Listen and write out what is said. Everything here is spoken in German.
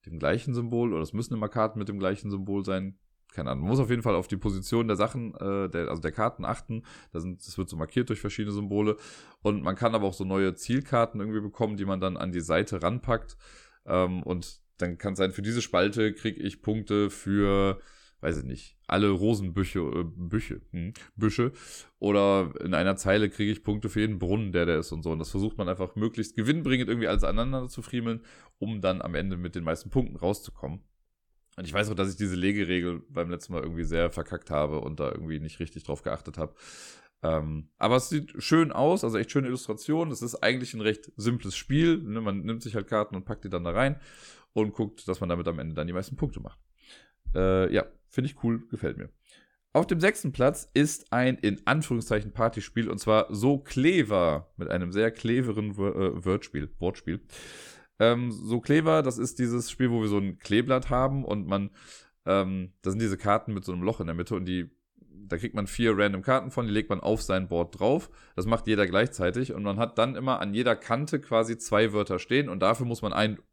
dem gleichen Symbol oder es müssen immer Karten mit dem gleichen Symbol sein. Keine Ahnung. Man muss auf jeden Fall auf die Position der Sachen, äh, der, also der Karten achten. Das, sind, das wird so markiert durch verschiedene Symbole. Und man kann aber auch so neue Zielkarten irgendwie bekommen, die man dann an die Seite ranpackt. Ähm, und dann kann es sein, für diese Spalte kriege ich Punkte für. Weiß ich nicht, alle Rosenbüsche äh, hm, oder in einer Zeile kriege ich Punkte für jeden Brunnen, der da ist und so. Und das versucht man einfach möglichst gewinnbringend irgendwie alles aneinander zu friemeln, um dann am Ende mit den meisten Punkten rauszukommen. Und ich weiß auch, dass ich diese Legeregel beim letzten Mal irgendwie sehr verkackt habe und da irgendwie nicht richtig drauf geachtet habe. Ähm, aber es sieht schön aus, also echt schöne Illustration. Es ist eigentlich ein recht simples Spiel. Ne? Man nimmt sich halt Karten und packt die dann da rein und guckt, dass man damit am Ende dann die meisten Punkte macht. Äh, ja finde ich cool gefällt mir auf dem sechsten Platz ist ein in Anführungszeichen Partyspiel und zwar so clever mit einem sehr cleveren w- äh Wortspiel ähm, so clever das ist dieses Spiel wo wir so ein Kleblatt haben und man ähm, da sind diese Karten mit so einem Loch in der Mitte und die da kriegt man vier random Karten von die legt man auf sein Board drauf das macht jeder gleichzeitig und man hat dann immer an jeder Kante quasi zwei Wörter stehen und dafür muss man einen